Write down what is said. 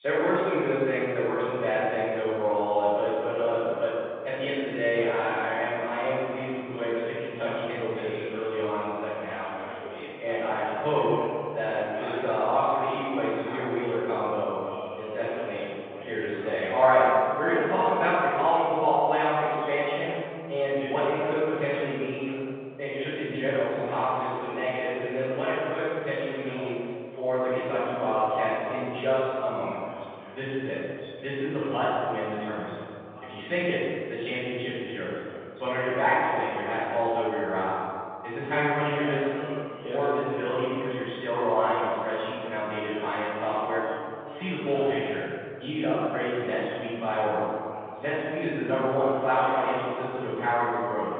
there were some good things, there were some bad things overall. But but, uh, but at the end of the day, I, I, am, I am pleased with the way that the Kentucky handled business early on in the second half, and I hope that this uh, Oscar Sheepway Severe Wheeler combo is definitely here to stay. All right, we're gonna talk about the college football playoff expansion. And what it could potentially mean, just in general, some positives, some negatives, and then what it could potentially mean for the Kentucky Wildcats in just a moment. This is it. This is the putt to win the tournament. If you sink it, the championship is yours. But on your backswing, your hat falls over your eyes. Is this how you're running your business? Poor visibility because you're still relying on spreadsheets and outdated finance software? To see the full picture, you need to upgrade to NetSuite by Oracle. NetSuite is the number one cloud financial system to power your growth